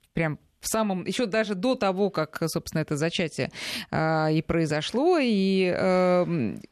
прям... В самом еще даже до того, как собственно это зачатие а, и произошло, и